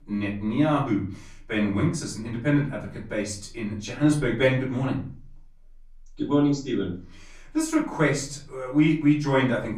Netanyahu. Ben Winks is an independent advocate. Based in Johannesburg, Ben. Good morning. Good morning, Stephen. This request, we we joined, I think,